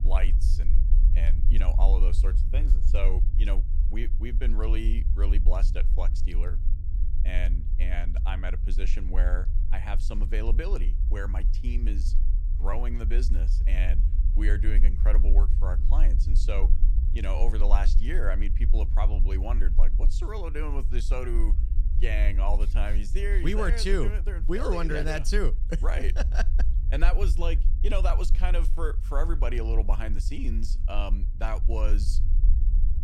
lights and and you know all of those sorts of things and so you know we we've been really really blessed at Flex Dealer and and I'm at a position where I have some availability where my team is growing the business and we are doing incredible work for our clients and so you know over the last year I mean people have probably wondered like what's Cirillo doing with the Soto gang all the time he's there he's we there, were too doing, we were wondering under, that too right and that was like you know that was kind of for for everybody a little behind the scenes um that was